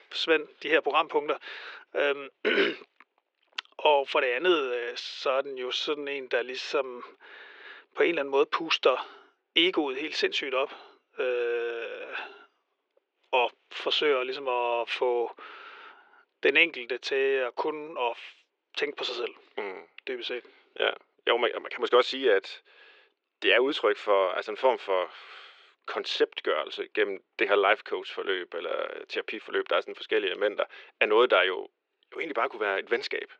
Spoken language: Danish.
Svend, de her programpunkter. Æh, og for det andet, øh, så er den jo sådan en, der ligesom på en eller anden måde puster egoet helt sindssygt op, øh, og forsøger ligesom at få den enkelte til at kun at f- tænke på sig selv. Mm. Det vil sige. Ja, jo, man, og man, kan måske også sige, at det er udtryk for altså en form for konceptgørelse gennem det her life coach forløb eller terapiforløb, der er sådan forskellige elementer, er noget, der jo jo egentlig bare kunne være et venskab.